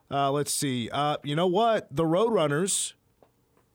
Uh, let's see. Uh, you know what? The Roadrunners.